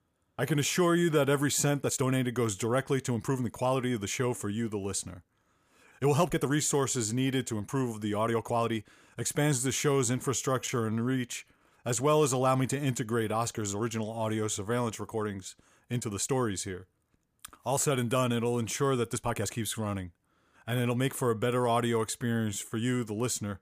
I can assure you that every cent that's donated goes directly to improving the quality of the show for you, the listener it will help get the resources needed to improve the audio quality expands the show's infrastructure and reach as well as allow me to integrate oscar's original audio surveillance recordings into the stories here all said and done it'll ensure that this podcast keeps running and it'll make for a better audio experience for you the listener